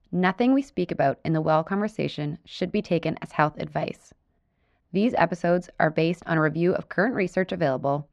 nothing we speak about in the well conversation should be taken as health advice. These episodes are based on a review of current research available